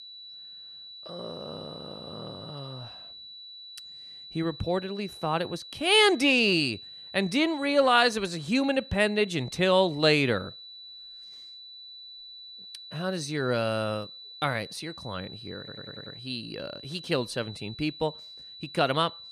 Uh he reportedly thought it was candy and didn't realize it was a human appendage until later how does your uh all right so your client here he uh, he killed 17 people he cut them up